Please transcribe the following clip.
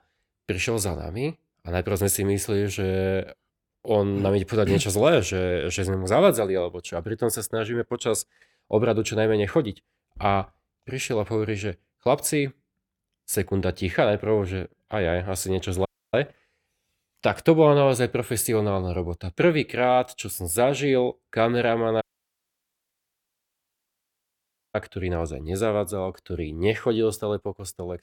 prišiel za nami a najprv sme si mysleli, že on nám ide povedať niečo zlé, že, že, sme mu zavadzali alebo čo, a pritom sa snažíme počas obradu čo najmenej chodiť. A prišiel a povedal, že chlapci, sekunda ticha, najprv, že aj, aj asi niečo zlé. Tak to bola naozaj profesionálna robota. Prvýkrát, čo som zažil kameramana, ktorý naozaj nezavadzal, ktorý nechodil stále po kostole,